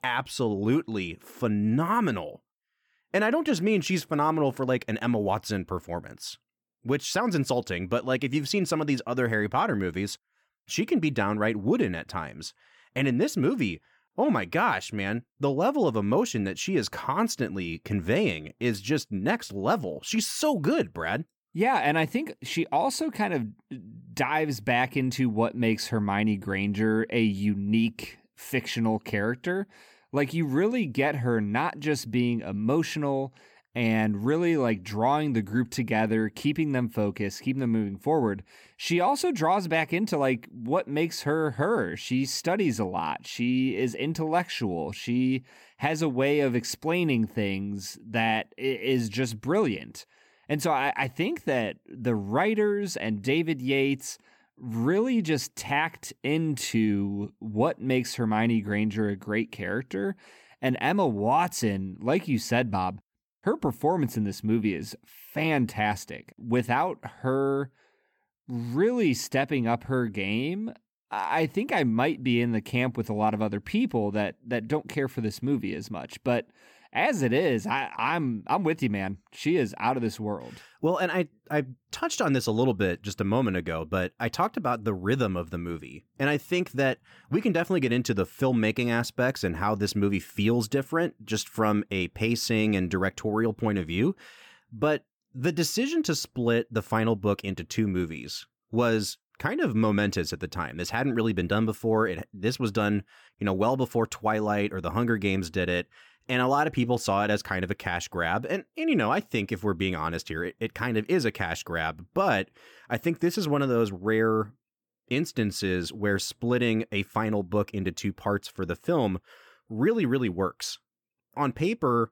absolutely phenomenal. And I don't just mean she's phenomenal for like an Emma Watson performance, which sounds insulting, but like if you've seen some of these other Harry Potter movies, she can be downright wooden at times. And in this movie, oh my gosh, man, the level of emotion that she is constantly conveying is just next level. She's so good, Brad. Yeah. And I think she also kind of dives back into what makes Hermione Granger a unique fictional character. Like, you really get her not just being emotional and really like drawing the group together, keeping them focused, keeping them moving forward. She also draws back into like what makes her her. She studies a lot, she is intellectual, she has a way of explaining things that is just brilliant. And so, I, I think that the writers and David Yates. Really, just tacked into what makes Hermione Granger a great character. And Emma Watson, like you said, Bob, her performance in this movie is fantastic. Without her really stepping up her game, I think I might be in the camp with a lot of other people that that don't care for this movie as much. But as it is, I, I'm I'm with you, man. She is out of this world. Well, and I, I touched on this a little bit just a moment ago, but I talked about the rhythm of the movie. And I think that we can definitely get into the filmmaking aspects and how this movie feels different just from a pacing and directorial point of view. But the decision to split the final book into two movies was Kind of momentous at the time. This hadn't really been done before. It this was done, you know, well before Twilight or the Hunger Games did it. And a lot of people saw it as kind of a cash grab. And and you know, I think if we're being honest here, it, it kind of is a cash grab. But I think this is one of those rare instances where splitting a final book into two parts for the film really, really works. On paper,